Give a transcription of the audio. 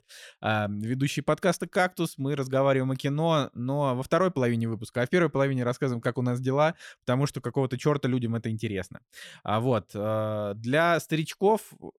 ведущий подкаста «Кактус», мы разговариваем о кино, но во второй половине выпуска, а в первой половине рассказываем, как у нас дела, потому что какого-то черта людям это интересно. Вот, для старичков